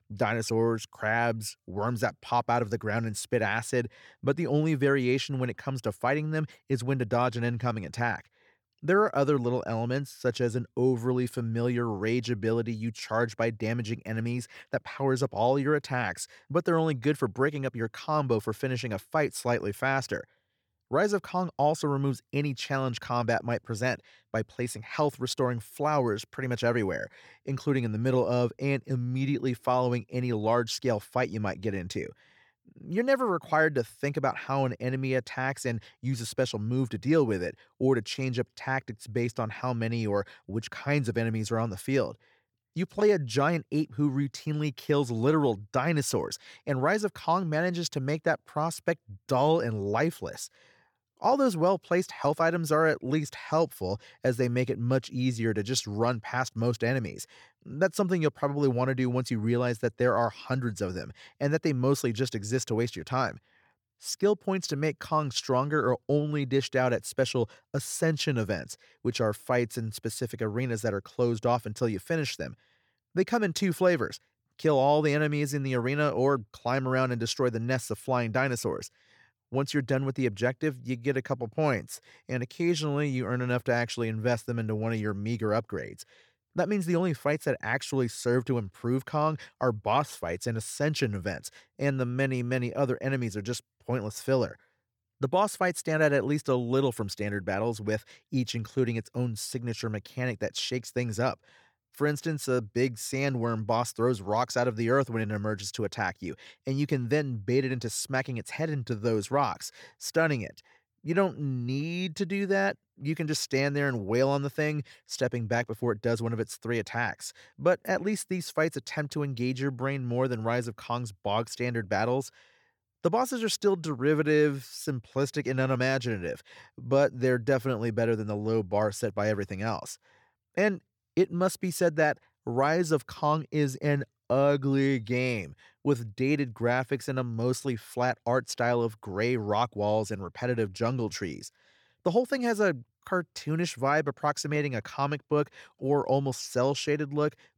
dinosaurs, crabs, worms that pop out of the ground and spit acid. But the only variation when it comes to fighting them is when to dodge an incoming attack. There are other little elements, such as an overly familiar rage ability you charge by damaging enemies that powers up all your attacks, but they're only good for breaking up your combo for finishing a fight slightly faster. Rise of Kong also removes any challenge combat might present by placing health restoring flowers pretty much everywhere, including in the middle of and immediately following any large scale fight you might get into. You're never required to think about how an enemy attacks and use a special move to deal with it, or to change up tactics based on how many or which kinds of enemies are on the field. You play a giant ape who routinely kills literal dinosaurs, and Rise of Kong manages to make that prospect dull and lifeless. All those well placed health items are at least helpful, as they make it much easier to just run past most enemies. That's something you'll probably want to do once you realize that there are hundreds of them, and that they mostly just exist to waste your time. Skill points to make Kong stronger are only dished out at special Ascension events, which are fights in specific arenas that are closed off until you finish them. They come in two flavors kill all the enemies in the arena, or climb around and destroy the nests of flying dinosaurs. Once you're done with the objective, you get a couple points, and occasionally you earn enough to actually invest them into one of your meager upgrades. That means the only fights that actually serve to improve Kong are boss fights and ascension events, and the many, many other enemies are just pointless filler. The boss fights stand out at least a little from standard battles, with each including its own signature mechanic that shakes things up. For instance, a big sandworm boss throws rocks out of the earth when it emerges to attack you, and you can then bait it into smacking its head into those rocks, stunning it. You don't need to do that. You can just stand there and wail on the thing, stepping back before it does one of its three attacks. But at least these fights attempt to engage your brain more than Rise of Kong's bog standard battles. The bosses are still derivative, simplistic, and unimaginative, but they're definitely better than the low bar set by everything else. And it must be said that rise of kong is an ugly game with dated graphics and a mostly flat art style of gray rock walls and repetitive jungle trees the whole thing has a cartoonish vibe approximating a comic book or almost cel-shaded look